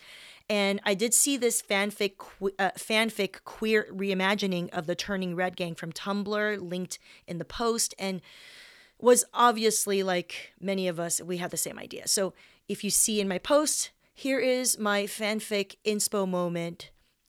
And I did see this fanfic qu- uh, fanfic queer reimagining of the Turning Red Gang from Tumblr linked in the post and was obviously like many of us, we have the same idea. So if you see in my post, here is my fanfic inspo moment